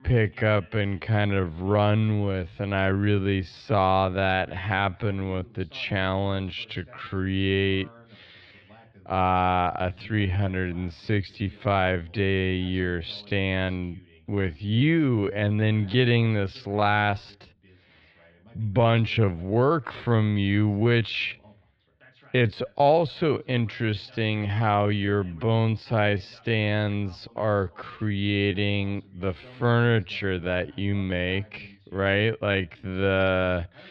pick up and kind of run with. And I really saw that happen with the challenge to create uh, a 365 day a year stand with you and then getting this last bunch of work from you, which it's also interesting how your bone size stands are creating the furniture that you make, right? Like the,